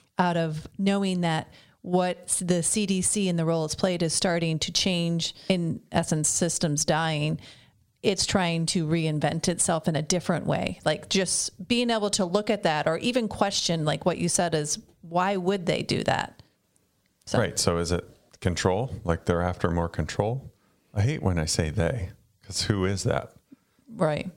out of knowing that what the cdc and the role it's played is starting to change in essence systems dying it's trying to reinvent itself in a different way like just being able to look at that or even question like what you said is why would they do that Sorry. right so is it control like they're after more control i hate when i say they because who is that right